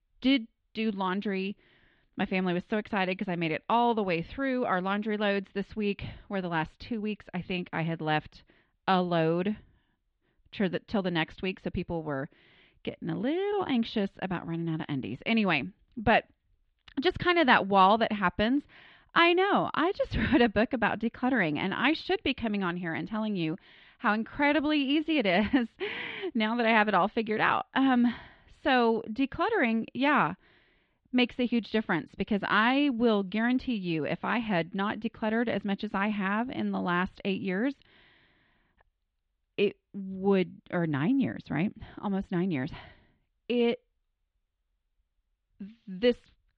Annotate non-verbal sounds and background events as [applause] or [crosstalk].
did do laundry. My family was so excited because I made it all the way through our laundry loads this week, where the last two weeks, I think I had left a load till tr- tr- tr- the next week. So people were getting a little anxious about running out of undies. Anyway, but just kind of that wall that happens. I know I just wrote a book about decluttering, and I should be coming on here and telling you how incredibly easy it is [laughs] now that I have it all figured out. Um, so, decluttering, yeah makes a huge difference because i will guarantee you if i had not decluttered as much as i have in the last 8 years it would or 9 years right almost 9 years it this